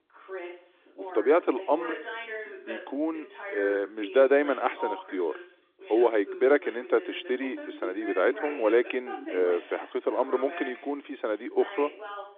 وفي طبيعه الامر بيكون مش ده دا دايما احسن اختيار. هو هيجبرك ان انت تشتري الصناديق بتاعتهم ولكن في حقيقه الامر ممكن يكون في صناديق اخرى